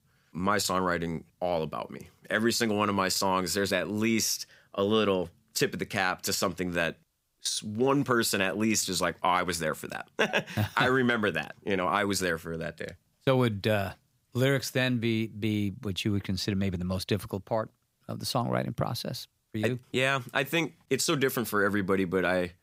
My songwriting all about me. Every single one of my songs, there's at least a little tip of the cap to something that. One person at least is like, "Oh, I was there for that. I remember that. You know, I was there for that day." So, would uh, lyrics then be be what you would consider maybe the most difficult part of the songwriting process for you? I, yeah, I think it's so different for everybody. But I,